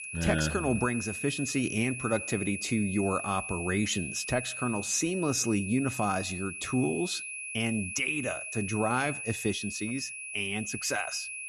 text uh-huh. kernel brings efficiency and productivity to your operations. Text kernel seamlessly unifies your tools and data to drive efficiencies and success.